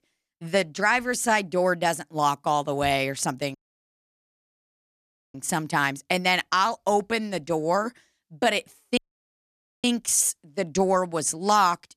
the driver's side door doesn't lock all the way or something sometimes and then i'll open the door but it thinks the door was locked